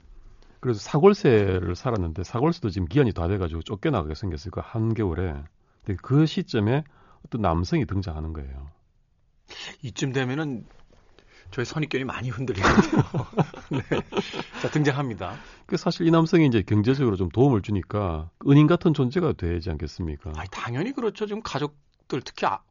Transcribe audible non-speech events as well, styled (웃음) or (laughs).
그래서 사골새를 살았는데 사골새도 지금 기한이 다 돼가지고 쫓겨 나게 생겼을 거한 개월에. 근데 그 시점에 어떤 남성이 등장하는 거예요. 이쯤 되면은 저의 선입견이 많이 흔들리거든요. (laughs) (laughs) 네, (웃음) 자 등장합니다. 그 사실 이 남성이 이제 경제적으로 좀 도움을 주니까 은인 같은 존재가 되지 않겠습니까? 아니, 당연히 그렇죠. 가족들 특히